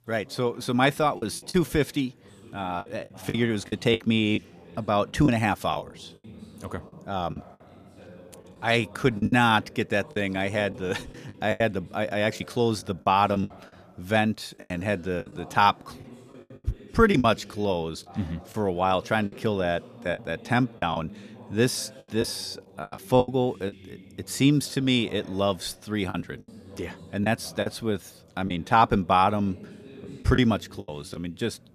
Right. So so my thought was 250. Uh, figured it was gonna take me about two and a half hours. Okay. Um, I could not get that thing. I had the I had the I, I actually closed the bottom vent and had the the top. Cl- pretty much closed mm-hmm. for a while trying to kill that that, that temp down this this uh, fogel it, it, it seems to me it loves 300 yeah and that's that's with i mean top and bottom pretty much closed i mean just,